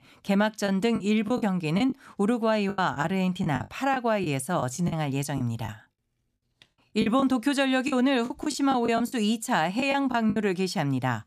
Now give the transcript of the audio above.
개막전 등 일부 경기는 우루과이와 아르헨티나, 파라과이에서 진행할 예정입니다. 일본 도쿄 전력이 오늘 후쿠시마 오염수 2차 해양 방류를 개시합니다.